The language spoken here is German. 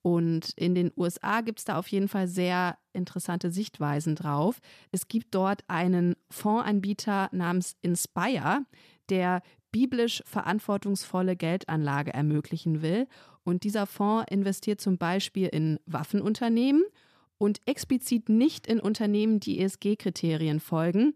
Und in den USA gibt es da auf jeden Fall sehr interessante Sichtweisen drauf. Es gibt dort einen Fondsanbieter namens Inspire, der biblisch verantwortungsvolle Geldanlage ermöglichen will. Und dieser Fonds investiert zum Beispiel in Waffenunternehmen und explizit nicht in Unternehmen, die ESG-Kriterien folgen,